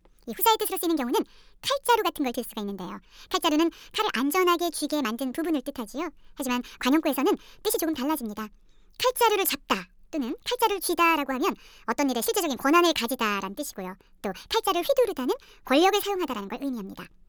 이 후자의 뜻으로 쓰이는 경우는 칼자루 같은 걸들 수가 있는데요. 칼자루는 칼을 안전하게 쥐게 만든 부분을 뜻하지요. 하지만 관용구에서는 뜻이 조금 달라집니다. 칼자루를 잡다. 또는 칼자를 쥐다라고 하면 어떤 일에 실제적인 권한을 가지다라는 뜻이고요 또 칼자를 휘두르다는 권력을 사용하다라는 걸 의미합니다